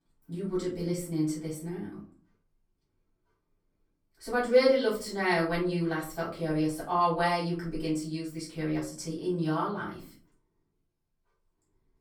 You wouldn't be listening to this now. So I'd really love to know when you last felt curious or where you can begin to use this curiosity in your life.